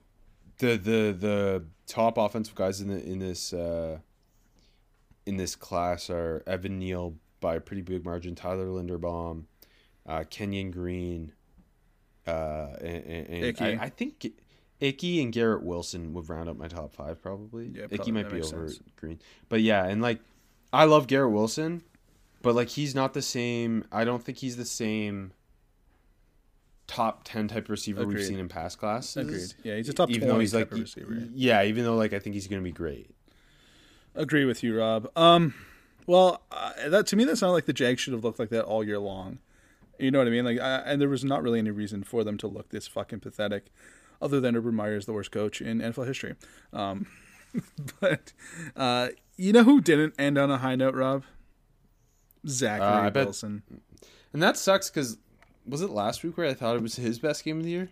the the the top offensive guys in the, in this uh, in this class are Evan Neal by a pretty big margin, Tyler Linderbaum, uh Kenyon Green, uh, and, and I, I think Icky and Garrett Wilson would round up my top five, probably. Yeah, Icky probably. might that be over Green, but yeah, and like I love Garrett Wilson, but like he's not the same. I don't think he's the same top ten type receiver Agreed. we've seen in past classes. Agreed. Yeah, he's a top even 10, he's ten type like, of receiver. Yeah, even though like I think he's gonna be great. Agree with you, Rob. Um, well, uh, that to me that's not like the Jags should have looked like that all year long. You know what I mean? Like, I, and there was not really any reason for them to look this fucking pathetic. Other than Urban Myers, the worst coach in NFL history. Um, but uh, you know who didn't end on a high note, Rob? Zachary Wilson. Uh, and that sucks because was it last week where I thought it was his best game of the year?